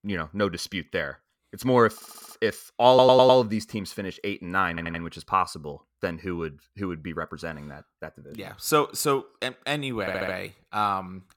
you know, no dispute there. It's more if, if all of these teams finish eight and nine, which is possible, then who would who would be representing that that division? Yeah. So so anyway, um,